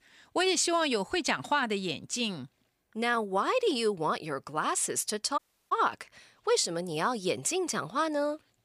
我也希望有会讲话的眼镜. Now, why do you want your glasses to talk?